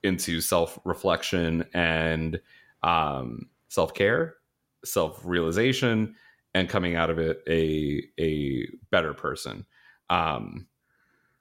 into self-reflection and um, self-care, self-realization, and coming out of it a a better person. Um,